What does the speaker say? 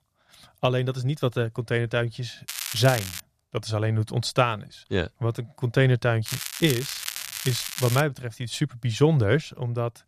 Alleen dat is niet wat de containertuintjes zijn. Dat is alleen hoe het ontstaan is. Yeah. Wat een containertuintje is, is wat mij betreft iets super bijzonders. Omdat